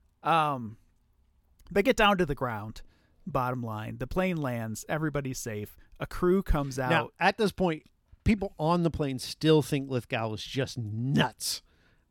Um, but get down to the ground bottom line the plane lands everybody's safe a crew comes out now, at this point people on the plane still think lithgow is just nuts